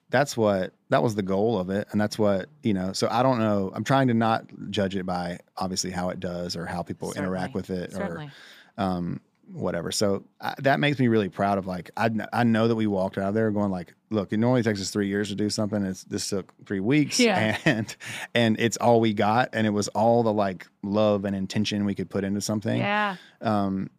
that's what, that was the goal of it. And that's what, you know, so I don't know. I'm trying to not judge it by obviously how it does or how people Certainly. interact with it Certainly. or um, whatever. So I, that makes me really proud of like, I, I know that we walked out of there going like, Look, it normally takes us three years to do something. It's This took three weeks, yeah. and and it's all we got, and it was all the like love and intention we could put into something. Yeah, um,